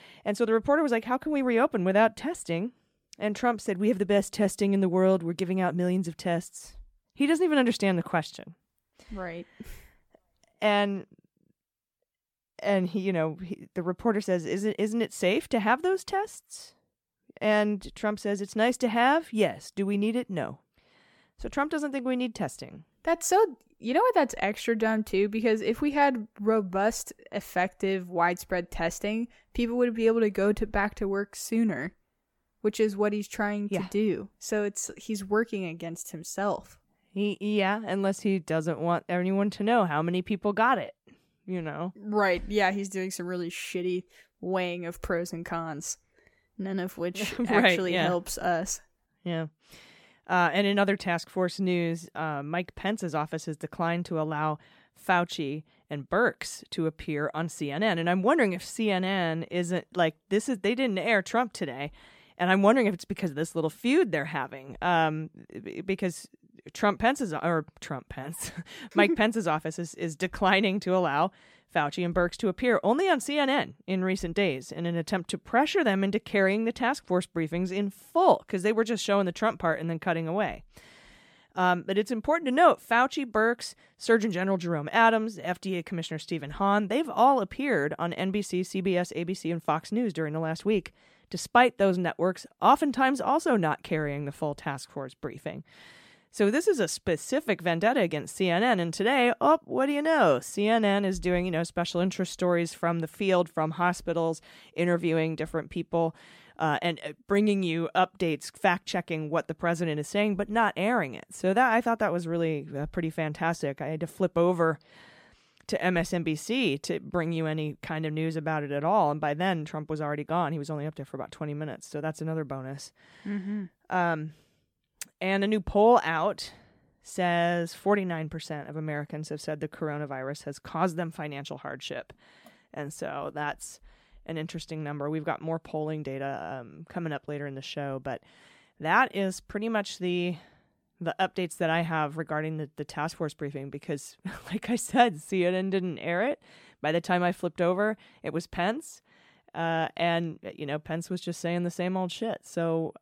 and so the reporter was like how can we reopen without testing and Trump said we have the best testing in the world we're giving out millions of tests he doesn't even understand the question right and and he you know he, the reporter says isn't isn't it safe to have those tests and Trump says it's nice to have yes do we need it no so Trump doesn't think we need testing that's so you know what that's extra dumb too because if we had robust effective widespread testing people would be able to go to back to work sooner which is what he's trying yeah. to do so it's he's working against himself he, yeah unless he doesn't want anyone to know how many people got it you know right yeah he's doing some really shitty weighing of pros and cons none of which right, actually yeah. helps us yeah uh, and in other task force news, uh, Mike Pence's office has declined to allow Fauci and Burks to appear on CNN. And I'm wondering if CNN isn't like this is they didn't air Trump today, and I'm wondering if it's because of this little feud they're having. Um, because Trump Pence's or Trump Pence, Mike Pence's office is, is declining to allow. Fauci and Burks to appear only on CNN in recent days in an attempt to pressure them into carrying the task force briefings in full because they were just showing the Trump part and then cutting away. Um, but it's important to note Fauci, Burks, Surgeon General Jerome Adams, FDA Commissioner Stephen Hahn, they've all appeared on NBC, CBS, ABC, and Fox News during the last week, despite those networks oftentimes also not carrying the full task force briefing. So this is a specific vendetta against CNN, and today, oh, what do you know? CNN is doing, you know, special interest stories from the field, from hospitals, interviewing different people, uh, and bringing you updates, fact checking what the president is saying, but not airing it. So that I thought that was really uh, pretty fantastic. I had to flip over to MSNBC to bring you any kind of news about it at all, and by then Trump was already gone. He was only up there for about twenty minutes, so that's another bonus. Hmm. Um. And a new poll out says 49% of Americans have said the coronavirus has caused them financial hardship. And so that's an interesting number. We've got more polling data um, coming up later in the show. But that is pretty much the, the updates that I have regarding the, the task force briefing. Because, like I said, CNN didn't air it. By the time I flipped over, it was Pence. Uh, and, you know, Pence was just saying the same old shit. So